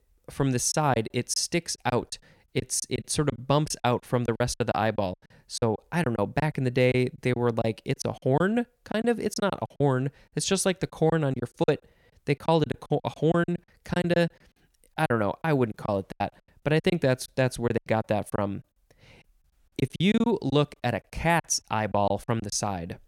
from the side it sticks out it's it sort of bumps out from the rest of the eyeball so i don't know back in the day they were like it's a horn kind of it's not a horn it's just like the corn on your foot they called it a, cor- a horn kind of i don't know i wouldn't call it that but i think that's, that's where they got that from if you look at a cat's eyeball from the side